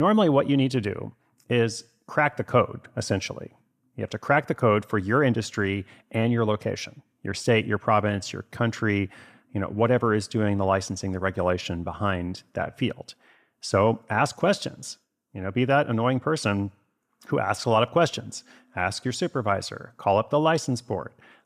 what you need to do is crack the code essentially you have to crack the code for your industry and your location your state your province your country you know whatever is doing the licensing the regulation behind that field so ask questions you know be that annoying person who asks a lot of questions? Ask your supervisor, call up the license board,